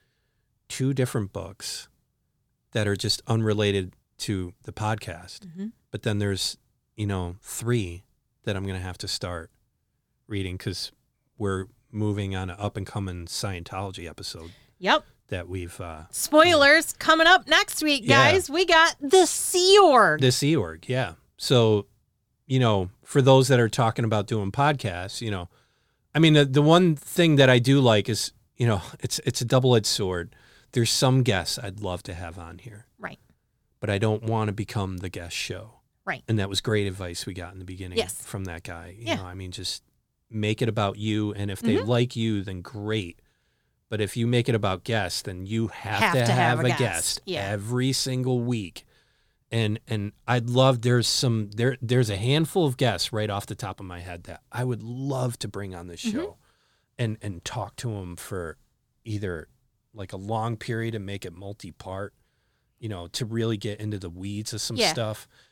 two different books that are just unrelated to the podcast mm-hmm. but then there's you know three that i'm gonna have to start reading because we're moving on an up and coming scientology episode yep that we've uh, spoilers uh, coming up next week guys yeah. we got the sea org the sea org yeah so you know for those that are talking about doing podcasts you know i mean the, the one thing that i do like is you know it's it's a double-edged sword there's some guests i'd love to have on here right but i don't want to become the guest show right and that was great advice we got in the beginning yes. from that guy you yeah. know i mean just make it about you and if mm-hmm. they like you then great but if you make it about guests then you have, have to, to have, have a, a guest, guest yeah. every single week and and i'd love there's some there there's a handful of guests right off the top of my head that i would love to bring on this show mm-hmm. and and talk to them for either like a long period and make it multi-part you know, to really get into the weeds of some yeah. stuff,